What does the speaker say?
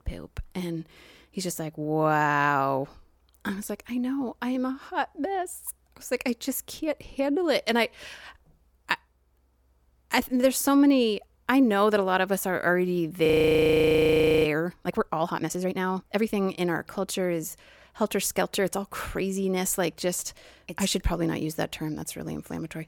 poop and he's just like wow i was like i know i'm a hot mess i was like i just can't handle it and i i, I th- there's so many i know that a lot of us are already there like we're all hot messes right now everything in our culture is helter skelter it's all craziness like just it's, i should probably not use that term that's really inflammatory